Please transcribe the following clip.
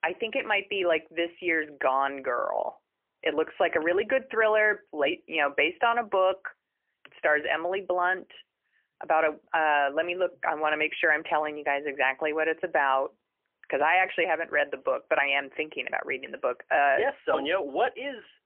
I think it might be like this year's Gone Girl. It looks like a really good thriller, late, you know, based on a book. It stars Emily Blunt about a uh, – let me look. I want to make sure I'm telling you guys exactly what it's about. Because I actually haven't read the book, but I am thinking about reading the book. Uh, yes, Sonia. What is